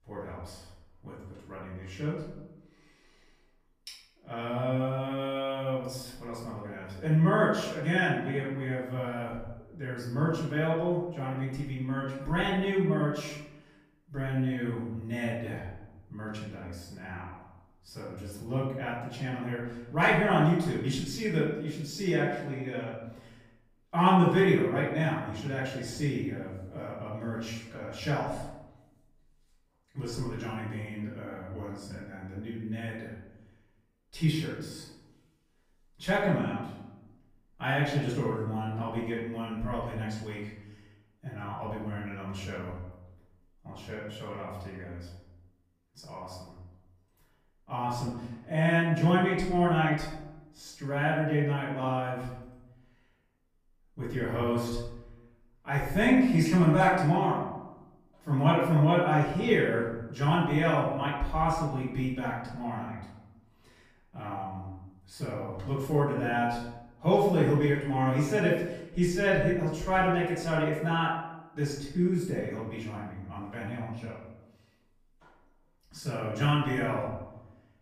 helps with with running these shows. Uh, what's what else am I looking at? And merch again. We have we have uh, there's merch available. Johnny Bean TV merch, brand new merch, brand new Ned merchandise now. So just look at the channel here, right here on YouTube. You should see the, you should see actually uh, on the video right now. You should actually see a, a, a merch uh, shelf with some of the Johnny Bean uh, ones, and then the new Ned T-shirts. Check them out. I actually just ordered one. I'll be getting one probably next week, and I'll, I'll be wearing it on the show. I'll sh- show it off to you guys. It's awesome awesome. And join me tomorrow night, Saturday night live with your host. I think he's coming back tomorrow. From what from what I hear, John Biel might possibly be back tomorrow night. Um, so look forward to that. Hopefully he'll be here tomorrow. He said if he said he'll try to make it Saturday. If not, this Tuesday he'll be joining me on the Van Halen show. So John Biel